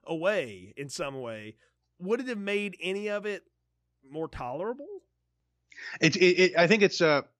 away in some way would it have made any of it more tolerable it, it, it i think it's uh